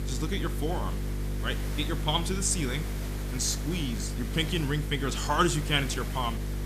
just look at your forearm, right? Get your palm to the ceiling and squeeze your pinky and ring finger as hard as you can into your palm.